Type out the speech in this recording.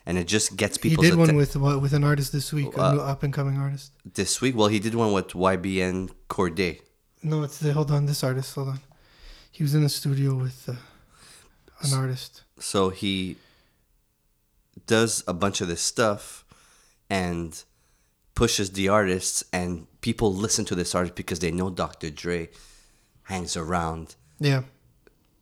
and it just gets people... He did att- one with with an artist this week, uh, a new up-and-coming artist. This week? Well, he did one with YBN Cordae. No, it's the... Hold on, this artist, hold on. He was in the studio with... Uh, an artist. So he does a bunch of this stuff, and pushes the artists. And people listen to this artist because they know Dr. Dre hangs around. Yeah.